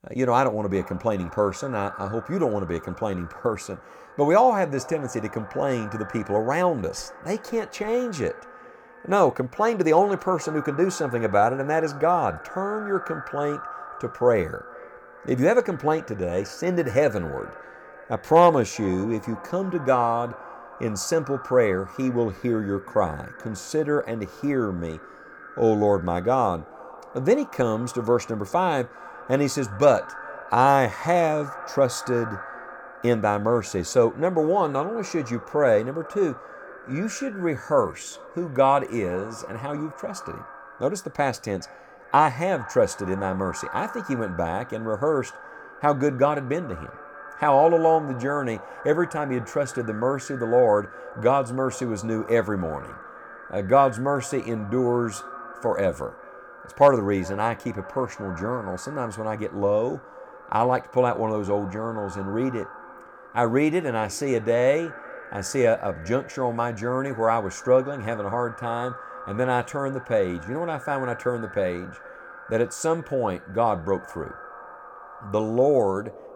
Uh, you know, I don't want to be a complaining person. I, I hope you don't want to be a complaining person. But we all have this tendency to complain to the people around us. They can't change it. No, complain to the only person who can do something about it, and that is God. Turn your complaint to prayer. If you have a complaint today, send it heavenward. I promise you, if you come to God in simple prayer, He will hear your cry. Consider and hear me, O oh Lord my God. Then he comes to verse number five and he says, But I have trusted in thy mercy. So, number one, not only should you pray, number two, you should rehearse who God is and how you've trusted him. Notice the past tense, I have trusted in thy mercy. I think he went back and rehearsed how good God had been to him. How all along the journey, every time he had trusted the mercy of the Lord, God's mercy was new every morning. Uh, God's mercy endures forever it's part of the reason i keep a personal journal sometimes when i get low i like to pull out one of those old journals and read it i read it and i see a day i see a, a juncture on my journey where i was struggling having a hard time and then i turn the page you know what i find when i turn the page that at some point god broke through the lord